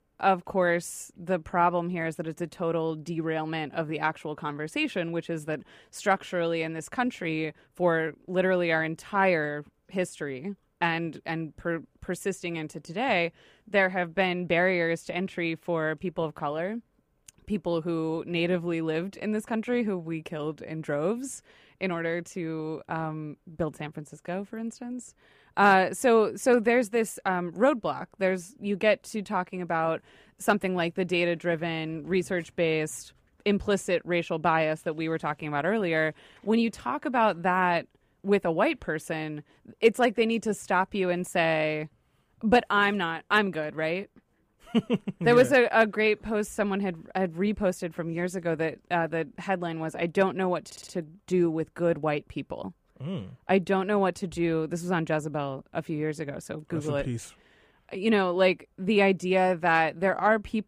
of course the problem here is that it's a total derailment of the actual conversation, which is that structurally in this country for literally our entire history and and per- persisting into today, there have been barriers to entry for people of color. People who natively lived in this country who we killed in droves in order to um, build San Francisco, for instance. Uh, so, so there's this um, roadblock. There's, you get to talking about something like the data driven, research based, implicit racial bias that we were talking about earlier. When you talk about that with a white person, it's like they need to stop you and say, but I'm not, I'm good, right? there was yeah. a, a great post someone had had reposted from years ago that uh, the headline was "I don't know what to do with good white people." Mm. I don't know what to do. This was on Jezebel a few years ago, so Google That's a it. Piece. You know, like the idea that there are